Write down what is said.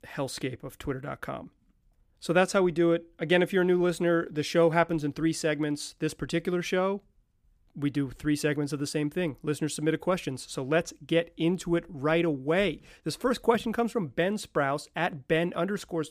hellscape of Twitter.com. So that's how we do it. Again, if you're a new listener, the show happens in three segments. This particular show, we do three segments of the same thing. Listeners submit a so let's get into it right away. This first question comes from Ben Sprouse, at Ben underscore